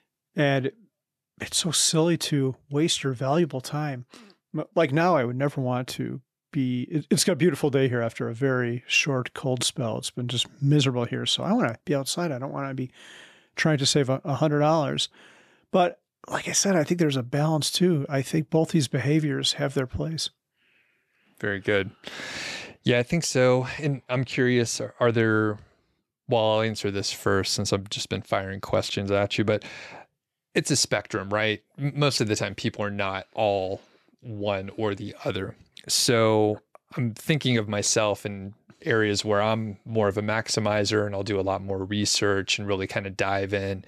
And it's so silly to waste your valuable time. Like now, I would never want to be. It's got a beautiful day here after a very short cold spell. It's been just miserable here. So I want to be outside. I don't want to be trying to save $100. But like I said, I think there's a balance too. I think both these behaviors have their place. Very good. Yeah, I think so. And I'm curious, are, are there. Well, I'll answer this first since I've just been firing questions at you, but it's a spectrum, right? Most of the time people are not all one or the other. So I'm thinking of myself in areas where I'm more of a maximizer and I'll do a lot more research and really kind of dive in.